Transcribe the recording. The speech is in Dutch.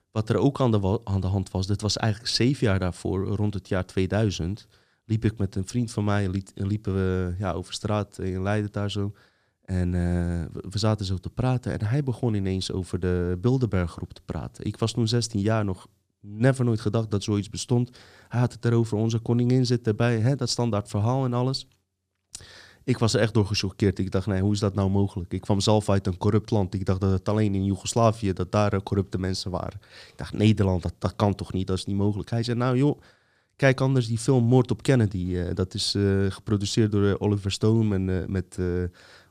wat er ook aan de, wa- aan de hand was. Dit was eigenlijk zeven jaar daarvoor, rond het jaar 2000. liep ik met een vriend van mij, liet, en liepen we ja, over straat in Leiden daar zo. En uh, we zaten zo te praten. En hij begon ineens over de Bilderberg-groep te praten. Ik was toen 16 jaar nog, never nooit gedacht dat zoiets bestond. Hij had het erover: onze koningin zit erbij, hè, dat standaard verhaal en alles. Ik was er echt door gechoqueerd. Ik dacht, nee, hoe is dat nou mogelijk? Ik kwam zelf uit een corrupt land. Ik dacht dat het alleen in Joegoslavië, dat daar corrupte mensen waren. Ik dacht, Nederland, dat, dat kan toch niet? Dat is niet mogelijk. Hij zei, nou joh, kijk anders die film Moord op Kennedy. Dat is geproduceerd door Oliver Stone en met,